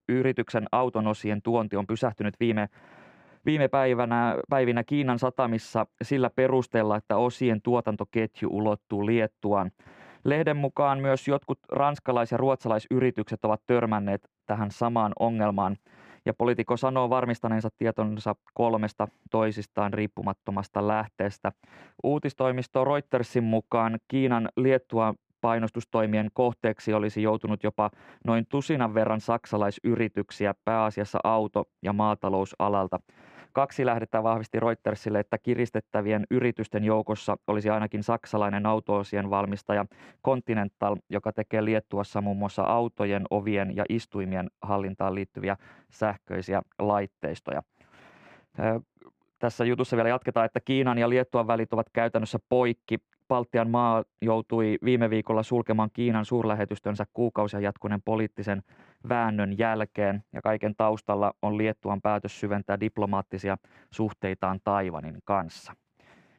auton osien tuonti on pysähtynyt viime viime päivänä, päivinä Kiinan satamissa sillä perusteella, että osien tuotantoketju ulottuu liettuaan. Lehden mukaan myös jotkut ranskalais- ja ruotsalaisyritykset ovat törmänneet tähän samaan ongelmaan. Ja poliitikko sanoo varmistaneensa tietonsa kolmesta toisistaan riippumattomasta lähteestä. Uutistoimisto Reutersin mukaan Kiinan liettua painostustoimien kohteeksi olisi joutunut jopa noin tusinan verran saksalaisyrityksiä, pääasiassa auto- ja maatalousalalta. Kaksi lähdetään vahvisti Reutersille, että kiristettävien yritysten joukossa olisi ainakin saksalainen autoosien valmistaja Continental, joka tekee Liettuassa muun mm. muassa autojen, ovien ja istuimien hallintaan liittyviä sähköisiä laitteistoja. Tässä jutussa vielä jatketaan, että Kiinan ja Liettuan välit ovat käytännössä poikki. Baltian maa joutui viime viikolla sulkemaan Kiinan suurlähetystönsä kuukausien jatkunen poliittisen väännön jälkeen ja kaiken taustalla on Liettuan päätös syventää diplomaattisia suhteitaan Taivanin kanssa.